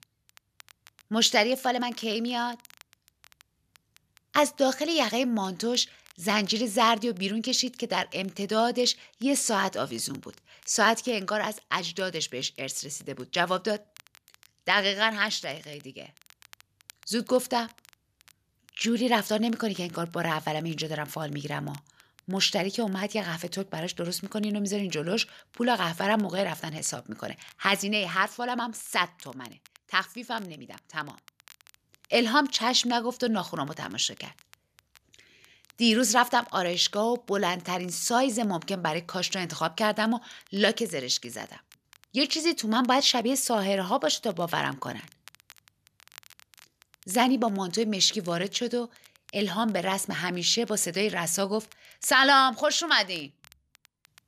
مشتری فال من کی میاد؟ از داخل یقه مانتوش زنجیر زردی رو بیرون کشید که در امتدادش یه ساعت آویزون بود. ساعت که انگار از اجدادش بهش ارث رسیده بود. جواب داد دقیقا هشت دقیقه دیگه زود گفتم جوری رفتار نمیکنی که انگار بار اولم اینجا دارم فال میگیرم و مشتری که اومد یه قهوه توک براش درست میکنی اینو میذاری این جلوش پول قهوهرم موقع رفتن حساب میکنه هزینه هر فالم هم صد تومنه تخفیفم نمیدم تمام الهام چشم نگفت و ناخونامو تماشا کرد دیروز رفتم آرایشگاه و بلندترین سایز ممکن برای کاشت رو انتخاب کردم و لاک زرشکی زدم یه چیزی تو من باید شبیه ساهره ها باشه تا باورم کنن زنی با مانتوی مشکی وارد شد و الهام به رسم همیشه با صدای رسا گفت سلام خوش اومدین